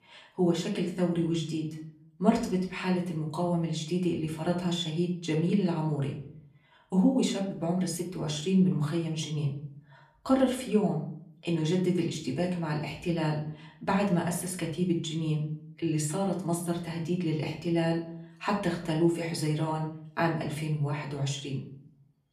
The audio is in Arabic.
هو شكل ثوري وجديد مرتبط بحالة المقاومة الجديدة اللي فرضها الشهيد جميل العموري وهو شاب بعمر 26 من مخيم جنين قرر في يوم إنه يجدد الاشتباك مع الاحتلال بعد ما أسس كتيبة جنين اللي صارت مصدر تهديد للاحتلال حتى اغتالوه في حزيران عام